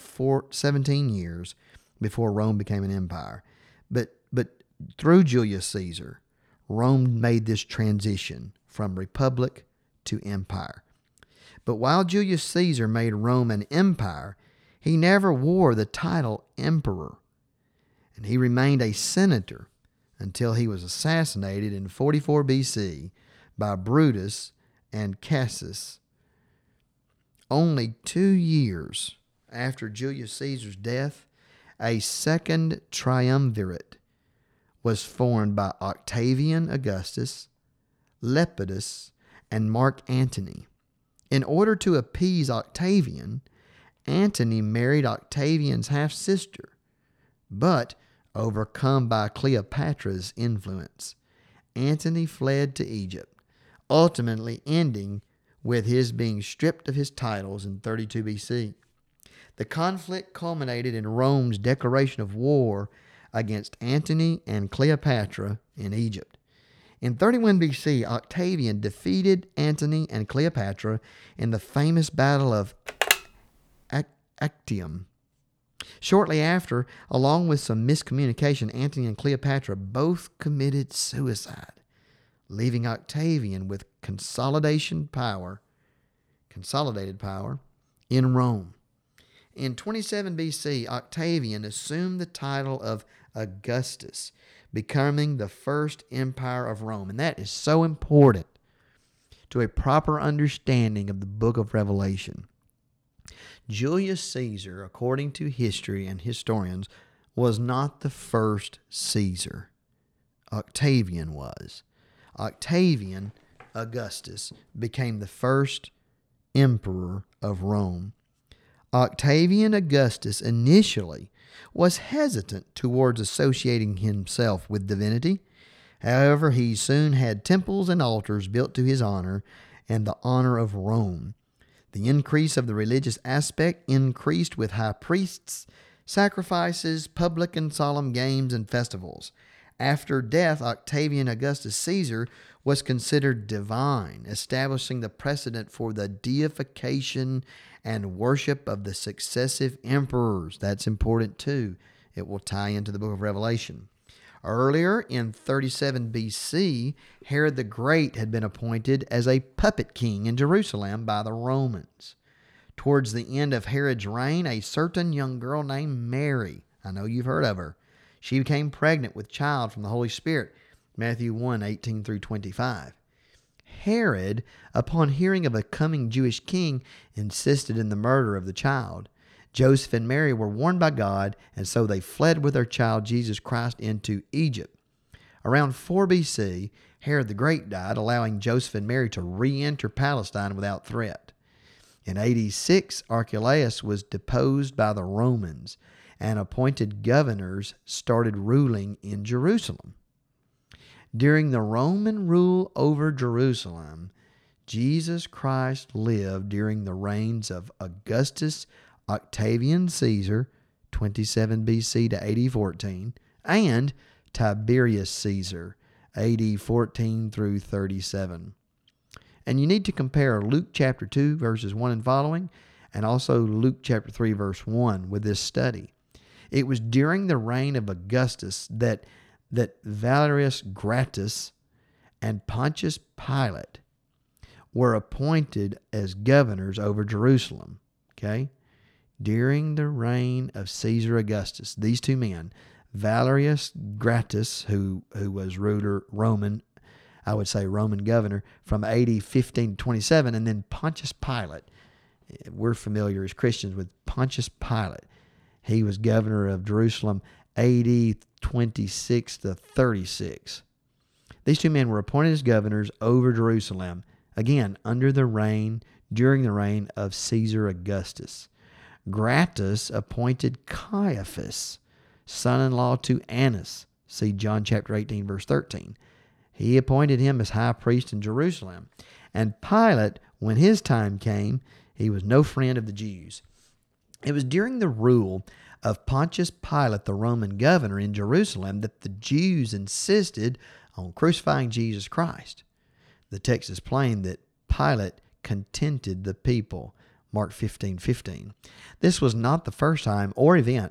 17 years before Rome became an empire. But, but through Julius Caesar, Rome made this transition from republic to empire. But while Julius Caesar made Rome an empire, he never wore the title emperor, and he remained a senator. Until he was assassinated in 44 BC by Brutus and Cassius. Only two years after Julius Caesar's death, a second triumvirate was formed by Octavian Augustus, Lepidus, and Mark Antony. In order to appease Octavian, Antony married Octavian's half sister, but Overcome by Cleopatra's influence, Antony fled to Egypt, ultimately ending with his being stripped of his titles in 32 BC. The conflict culminated in Rome's declaration of war against Antony and Cleopatra in Egypt. In 31 BC, Octavian defeated Antony and Cleopatra in the famous Battle of Actium. Shortly after, along with some miscommunication, Antony and Cleopatra both committed suicide, leaving Octavian with consolidation power, consolidated power in Rome. In 27 BC, Octavian assumed the title of Augustus, becoming the first empire of Rome. And that is so important to a proper understanding of the book of Revelation. Julius Caesar, according to history and historians, was not the first Caesar. Octavian was. Octavian Augustus became the first Emperor of Rome. Octavian Augustus initially was hesitant towards associating himself with divinity. However, he soon had temples and altars built to his honor and the honor of Rome. The increase of the religious aspect increased with high priests, sacrifices, public and solemn games, and festivals. After death, Octavian Augustus Caesar was considered divine, establishing the precedent for the deification and worship of the successive emperors. That's important too, it will tie into the book of Revelation. Earlier, in 37 BC, Herod the Great had been appointed as a puppet king in Jerusalem by the Romans. Towards the end of Herod's reign, a certain young girl named Mary, I know you've heard of her, she became pregnant with child from the Holy Spirit. Matthew one 18-25. Herod, upon hearing of a coming Jewish king, insisted in the murder of the child. Joseph and Mary were warned by God, and so they fled with their child Jesus Christ into Egypt. Around 4 BC, Herod the Great died, allowing Joseph and Mary to re enter Palestine without threat. In 86, Archelaus was deposed by the Romans, and appointed governors started ruling in Jerusalem. During the Roman rule over Jerusalem, Jesus Christ lived during the reigns of Augustus. Octavian Caesar, 27 BC to AD 14, and Tiberius Caesar, AD 14 through 37. And you need to compare Luke chapter 2, verses 1 and following, and also Luke chapter 3, verse 1, with this study. It was during the reign of Augustus that that Valerius Gratus and Pontius Pilate were appointed as governors over Jerusalem. Okay? during the reign of caesar augustus these two men valerius gratus who, who was ruler roman i would say roman governor from 80 1527 and then pontius pilate we're familiar as christians with pontius pilate he was governor of jerusalem A.D. 26 to 36 these two men were appointed as governors over jerusalem again under the reign during the reign of caesar augustus Gratus appointed Caiaphas, son-in-law to Annas. See John chapter 18 verse 13. He appointed him as high priest in Jerusalem, and Pilate, when his time came, he was no friend of the Jews. It was during the rule of Pontius Pilate, the Roman governor in Jerusalem that the Jews insisted on crucifying Jesus Christ. The text is plain that Pilate contented the people. Mark 15:15 15, 15. This was not the first time or